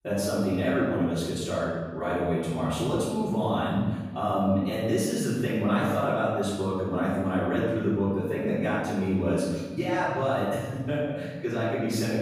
that's something every one of us could start right away tomorrow. So let's move on. Um, and this is the thing. When I thought about this book, and when I when I read through the book, the thing that got to me was, yeah, but because I can be